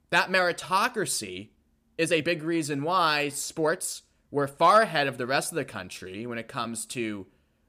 that meritocracy is a big reason why sports were far ahead of the rest of the country when it comes to